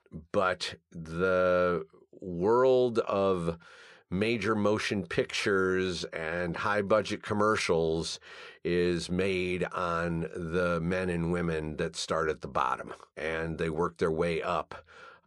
but the world of major motion pictures and high budget commercials is made on the men and women that start at the bottom and they work their way up,